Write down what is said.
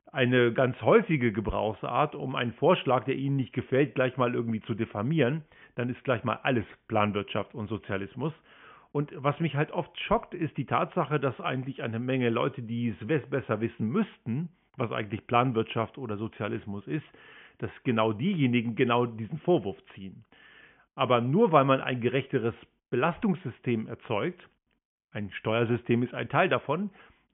eine ganz häufige Gebrauchsart, um einen Vorschlag, der ihnen nicht gefällt, gleich mal irgendwie zu diffamieren. Dann ist gleich mal alles Planwirtschaft und Sozialismus. Und was mich halt oft schockt, ist die Tatsache, dass eigentlich eine Menge Leute, die es besser wissen müssten, was eigentlich Planwirtschaft oder Sozialismus ist, dass genau diejenigen genau diesen Vorwurf ziehen. Aber nur weil man ein gerechteres Belastungssystem erzeugt, ein Steuersystem ist ein Teil davon,